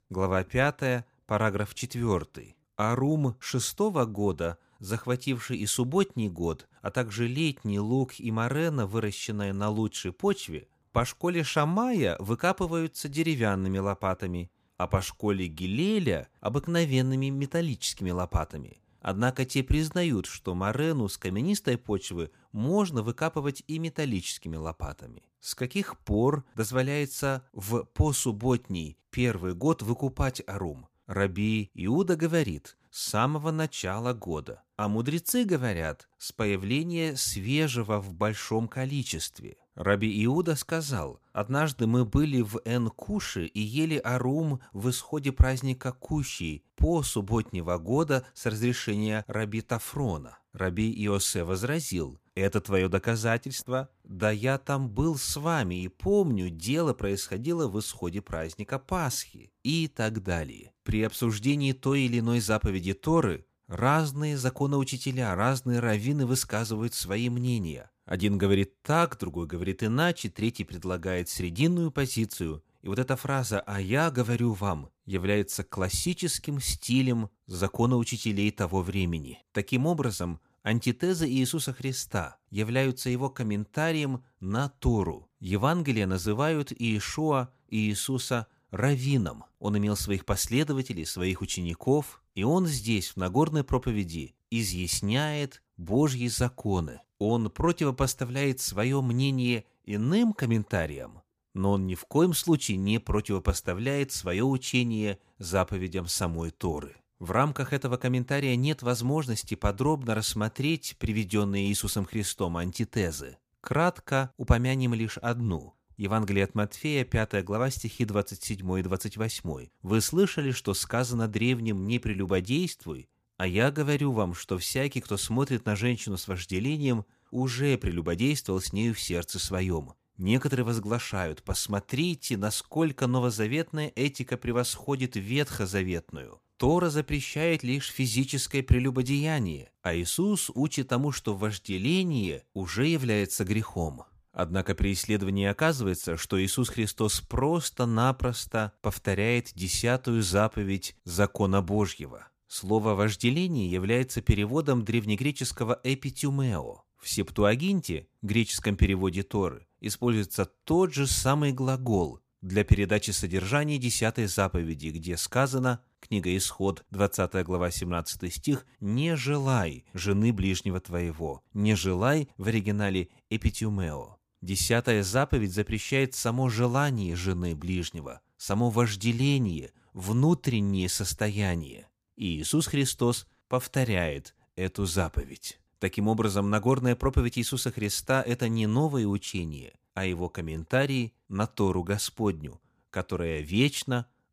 глава 5, параграф 4. Арум шестого года, захвативший и субботний год, а также летний лук и марена, выращенная на лучшей почве, по школе Шамая выкапываются деревянными лопатами, а по школе Гилеля обыкновенными металлическими лопатами. Однако те признают, что морену с каменистой почвы можно выкапывать и металлическими лопатами. С каких пор дозволяется в посубботний первый год выкупать арум? Раби Иуда говорит «с самого начала года». А мудрецы говорят «с появления свежего в большом количестве». Раби Иуда сказал, «Однажды мы были в эн и ели арум в исходе праздника Кущей по субботнего года с разрешения Раби Тафрона». Раби Иосе возразил, «Это твое доказательство? Да я там был с вами и помню, дело происходило в исходе праздника Пасхи» и так далее. При обсуждении той или иной заповеди Торы Разные законоучителя, разные раввины высказывают свои мнения. Один говорит так, другой говорит иначе, третий предлагает срединную позицию. И вот эта фраза «а я говорю вам» является классическим стилем закона учителей того времени. Таким образом, антитезы Иисуса Христа являются его комментарием на Тору. Евангелие называют Иешуа и Иисуса Равином. Он имел своих последователей, своих учеников, и он здесь, в Нагорной проповеди, изъясняет Божьи законы он противопоставляет свое мнение иным комментариям, но он ни в коем случае не противопоставляет свое учение заповедям самой Торы. В рамках этого комментария нет возможности подробно рассмотреть приведенные Иисусом Христом антитезы. Кратко упомянем лишь одну. Евангелие от Матфея, 5 глава, стихи 27 и 28. «Вы слышали, что сказано древним «не прелюбодействуй», а я говорю вам, что всякий, кто смотрит на женщину с вожделением, уже прелюбодействовал с нею в сердце своем. Некоторые возглашают, посмотрите, насколько новозаветная этика превосходит ветхозаветную. Тора запрещает лишь физическое прелюбодеяние, а Иисус учит тому, что вожделение уже является грехом. Однако при исследовании оказывается, что Иисус Христос просто-напросто повторяет десятую заповедь закона Божьего. Слово «вожделение» является переводом древнегреческого «эпитюмео». В септуагинте, греческом переводе Торы, используется тот же самый глагол для передачи содержания Десятой заповеди, где сказано, книга Исход, 20 глава, 17 стих, «Не желай жены ближнего твоего, не желай» в оригинале «эпитюмео». Десятая заповедь запрещает само желание жены ближнего, само вожделение, внутреннее состояние и Иисус Христос повторяет эту заповедь. Таким образом, Нагорная проповедь Иисуса Христа – это не новое учение, а его комментарии на Тору Господню, которая вечно